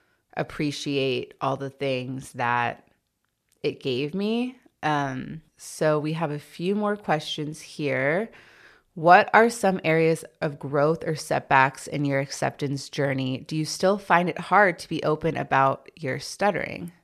appreciate all the things that it gave me. Um, so we have a few more questions here. What are some areas of growth or setbacks in your acceptance journey? Do you still find it hard to be open about your stuttering?